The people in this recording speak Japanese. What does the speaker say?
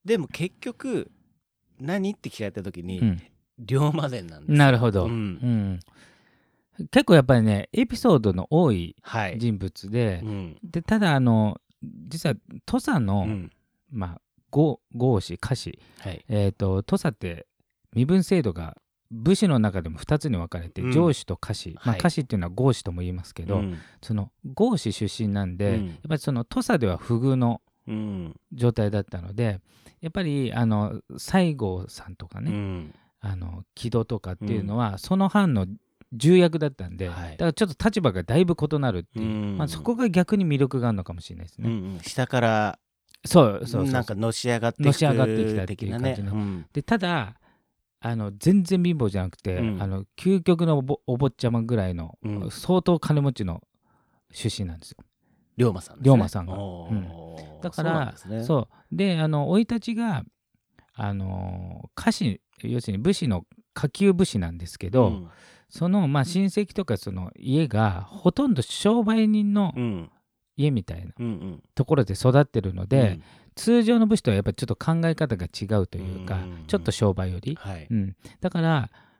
でも結局何って聞かれた時に龍馬伝なんですよ。なるほど、うんうん結構やっぱりねエピソードの多い人物で,、はいうん、でただあの実は土佐の、うん、まあ合師家と土佐って身分制度が武士の中でも二つに分かれて、うん、上司と家、まあ家臣、はい、っていうのは合氏とも言いますけど、うん、その合氏出身なんで、うん、やっぱりその土佐では不遇の状態だったのでやっぱりあの西郷さんとかね、うん、あの木戸とかっていうのは、うん、その藩の重役だ,ったんではい、だからちょっと立場がだいぶ異なるっていう,う、まあ、そこが逆に魅力があるのかもしれないですね。うん、下からな、ね、のし上がってきたできる感じの、うん、でただあの全然貧乏じゃなくて、うん、あの究極のお坊ちゃまぐらいの、うん、相当金持ちの出身なんですよ、うん龍,馬さんですね、龍馬さんが、うん、だからそうで生、ね、い立ちが家臣要するに武士の下級武士なんですけど。うんそのまあ親戚とかその家がほとんど商売人の家みたいなところで育ってるので通常の武士とはやっぱちょっと考え方が違うというかちょっと商売よりだから